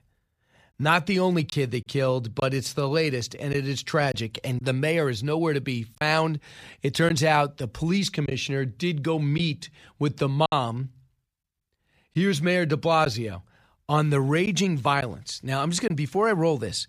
Not the only kid they killed, but it's the latest, and it is tragic. And the mayor is nowhere to be found. It turns out the police commissioner did go meet with the mom. Here's Mayor de Blasio. On the raging violence. Now, I'm just going to, before I roll this,